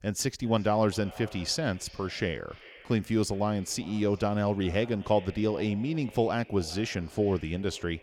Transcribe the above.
and $61.50 per share clean fuels alliance ceo don l. called the deal a meaningful acquisition for the industry